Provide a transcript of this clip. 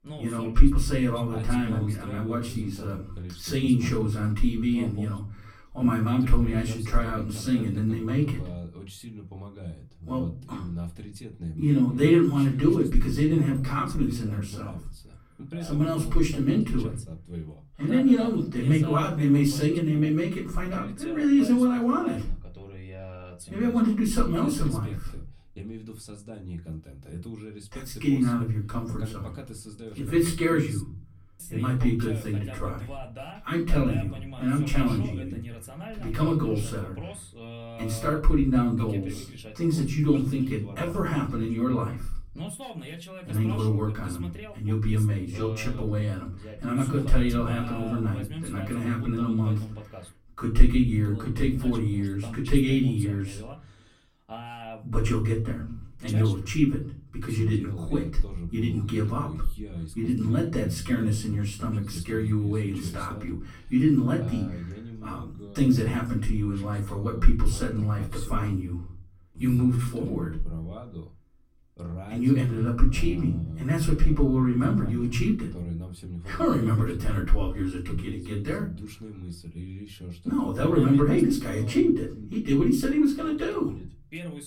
You know, people say it all the time. I mean, I watch these uh, singing shows on TV. And, you know, oh, my mom told me I should try out and sing. And then they make it. Well. You know, they didn't want to do it because they didn't have confidence in their self. Someone else pushed them into it. And then, you know, they may go out and they may sing and they may make it and find out that really isn't what I wanted. Maybe I wanted to do something else in life. That's getting out of your comfort zone. If it scares you, it might be a good thing to try. I'm telling you and I'm challenging you to become a goal setter and start putting down goals. Things that you don't think can ever happen in your life, and then go to work on them, and you'll be amazed. You'll chip away at them. And I'm not going to tell you they'll happen overnight. They're not going to happen in a month. Could take a year, could take 40 years, could take 80 years, but you'll get there and you'll achieve it because you didn't quit. You didn't give up. You didn't let that scareness in your stomach scare you away and stop you. You didn't let the uh, things that happened to you in life or what people said in life define you. You moved forward and you ended up achieving. And that's what people will remember. You achieved it. They won't remember the 10 or 12 years it took you to get there. No, they'll remember hey, this guy achieved it. He did what he said he was going to do.